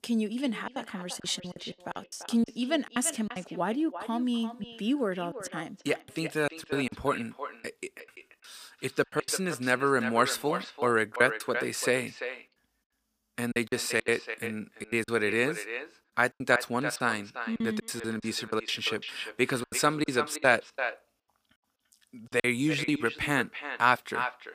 can you even have that conversation with your spouse? Can you even ask him like, "Why do you call me the B word all the time?" Yeah, I think that's really important. If the person is never remorseful or regrets what they say, and they just say it and it is what it is i think that's one sign mm. that this is an abusive relationship because when somebody's upset they usually repent after